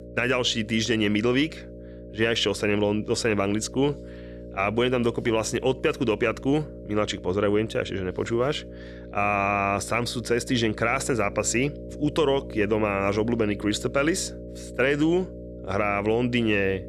na ďalší týždeň je week, že ja ešte v, Lond- v Anglicku, a budem tam dokopy vlastne od piatku do piatku. Miláčik, pozdravujem ťa, ešte, že nepočúvaš. A sám sú cesty že krásne zápasy. V útorok je doma náš obľúbený Crystal Palace. V stredu hrá v Londýne